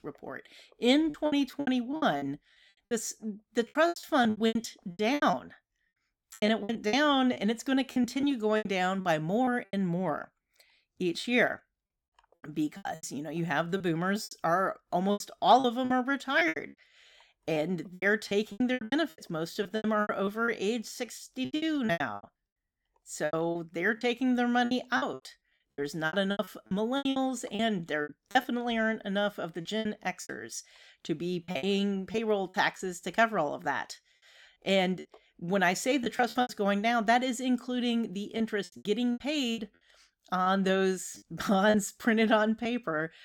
report in 2021 this, the trust fund went down and it went down and it's going to continue going down by more and more each year because you know you have the boomers are almost all of them are retired and they're taking their benefits. Most of them are over age 62 now. So they're taking their money out. There's not enough millennials, and there definitely aren't enough of the Gen Xers to be paying payroll taxes to cover all of that. And when I say the trust fund's going down, that is including the interest getting paid on those bonds printed on paper